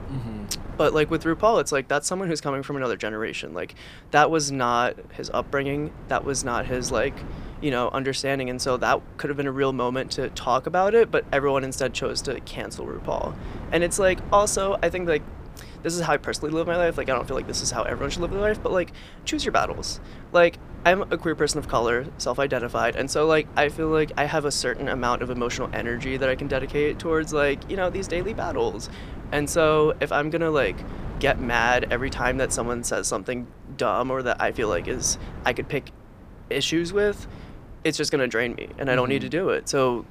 Mm-hmm. But like with RuPaul, it's like that's someone who's coming from another generation. Like that was not his upbringing. That was not his like. You know, understanding. And so that could have been a real moment to talk about it, but everyone instead chose to cancel RuPaul. And it's like, also, I think like this is how I personally live my life. Like, I don't feel like this is how everyone should live their life, but like, choose your battles. Like, I'm a queer person of color, self identified. And so, like, I feel like I have a certain amount of emotional energy that I can dedicate towards, like, you know, these daily battles. And so, if I'm gonna, like, get mad every time that someone says something dumb or that I feel like is, I could pick issues with. It's just gonna drain me and I mm-hmm. don't need to do it. So,